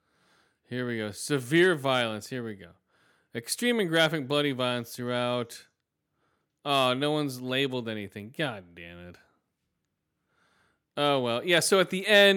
Here we go. Severe violence. Here we go. Extreme and graphic bloody violence throughout. Oh, no one's labeled anything. God damn it oh well yeah so at the